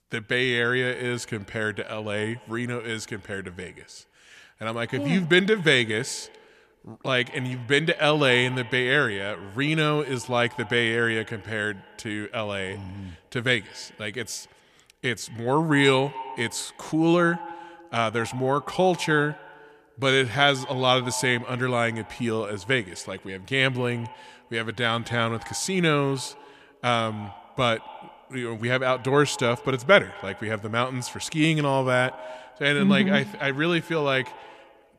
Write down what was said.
the Bay Area is compared to L.A. Reno is compared to Vegas, and I'm like, if yeah. you've been to Vegas, like, and you've been to L.A. in the Bay Area, Reno is like the Bay Area compared to L.A. Mm-hmm. to Vegas. Like, it's it's more real. It's cooler. Uh, there's more culture, but it has a lot of the same underlying appeal as Vegas. Like we have gambling, we have a downtown with casinos, um, but you know, we have outdoor stuff. But it's better. Like we have the mountains for skiing and all that. So, and then mm-hmm. like I, th- I really feel like